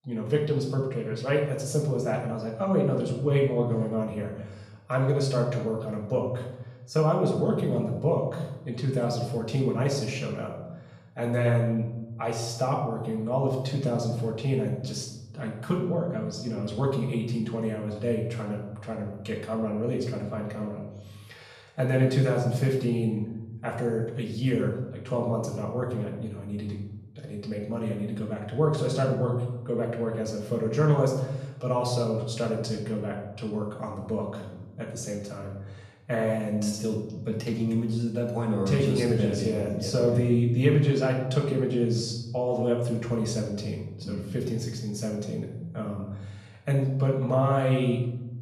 You know, victims, perpetrators, right? That's as simple as that. And I was like, oh wait, no, there's way more going on here. I'm gonna start to work on a book so i was working on the book in 2014 when isis showed up and then i stopped working all of 2014 i just i couldn't work i was you know i was working 18 20 hours a day trying to trying to get kamran released trying to find kamran and then in 2015 after a year like 12 months of not working i you know i needed to I need to make money. I need to go back to work. So I started to work, go back to work as a photojournalist, but also started to go back to work on the book mm-hmm. at the same time. And, and still but taking images at that point or taking just images, editing, yeah. yeah. So okay. the the images, I took images all the way up through 2017. So mm-hmm. 15, 16, 17. Um, and but my